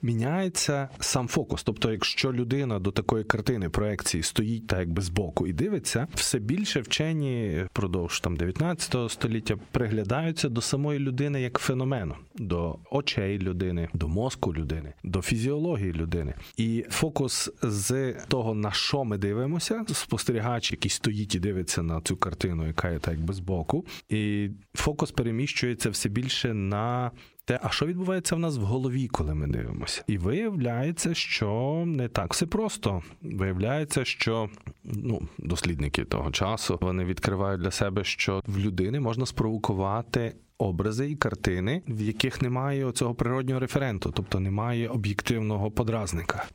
міняється сам фокус. Тобто, якщо людина до такої картини, проекції стоїть так з боку і дивиться, все більше вчені впродовж там 19 століття приглядаються до самої людини як феномену. До очей людини, до мозку людини, до фізіології людини. І фокус з того, на що ми дивимося: спостерігач, який стоїть і дивиться на цю картину, яка є так без боку, і фокус переміщується все більше на те, а що відбувається в нас в голові, коли ми дивимося. І виявляється, що не так все просто. Виявляється, що ну, дослідники того часу вони відкривають для себе, що в людини можна спровокувати. Образи і картини, в яких немає цього природнього референту, тобто немає об'єктивного подразника.